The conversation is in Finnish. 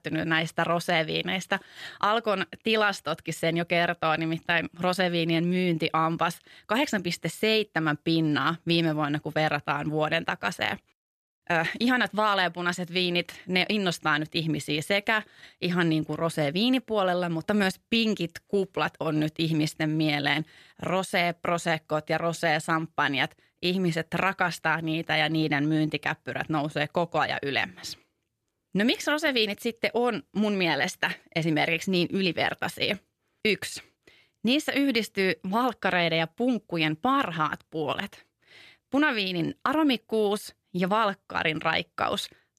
näistä roseviineistä. Alkon tilastotkin sen jo kertoo, nimittäin roseviinien myynti ampas 8,7 pinnaa viime vuonna, kun verrataan vuoden takaseen. ihanat vaaleapunaiset viinit, ne innostaa nyt ihmisiä sekä ihan niin kuin roseviinipuolella, mutta myös pinkit kuplat on nyt ihmisten mieleen. Roseeprosekkot ja rose-sampanjat ihmiset rakastaa niitä ja niiden myyntikäppyrät nousee koko ajan ylemmäs. No miksi roseviinit sitten on mun mielestä esimerkiksi niin ylivertaisia? Yksi. Niissä yhdistyy valkkareiden ja punkkujen parhaat puolet. Punaviinin aromikkuus ja valkkarin raikkaus.